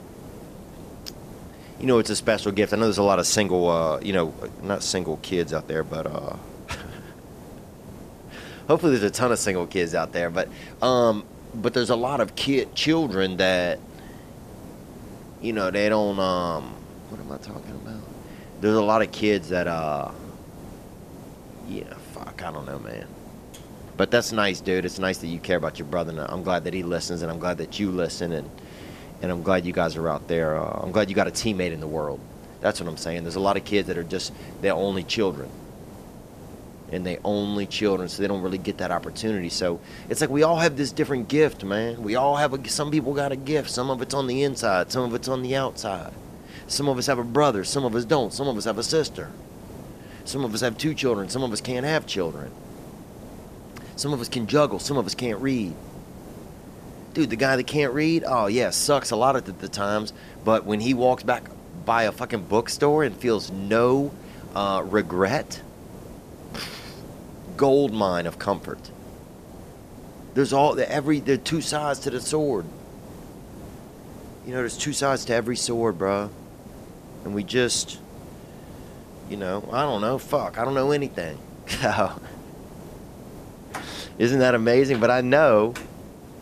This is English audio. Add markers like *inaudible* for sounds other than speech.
You know, it's a special gift. I know there's a lot of single uh, you know, not single kids out there, but uh, *laughs* Hopefully there's a ton of single kids out there, but um but there's a lot of kid children that you know, they don't um what am I talking about? There's a lot of kids that, uh yeah, fuck, I don't know, man. But that's nice, dude. It's nice that you care about your brother. And I'm glad that he listens and I'm glad that you listen. And, and I'm glad you guys are out there. Uh, I'm glad you got a teammate in the world. That's what I'm saying. There's a lot of kids that are just, they're only children. And they only children, so they don't really get that opportunity. So it's like we all have this different gift, man. We all have a, some people got a gift. Some of it's on the inside, some of it's on the outside some of us have a brother, some of us don't. some of us have a sister. some of us have two children. some of us can't have children. some of us can juggle. some of us can't read. dude, the guy that can't read, oh, yeah, sucks a lot of the times. but when he walks back by a fucking bookstore and feels no uh, regret, pff, gold mine of comfort. there's all the two sides to the sword. you know there's two sides to every sword, bro. And we just, you know, I don't know. Fuck, I don't know anything. *laughs* Isn't that amazing? But I know